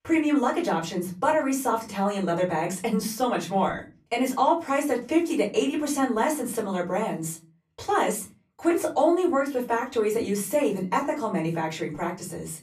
premium luggage options, buttery soft Italian leather bags, and so much more. And is all priced at 50 to 80% less than similar brands. Plus, Quince only works with factories that use safe and ethical manufacturing practices.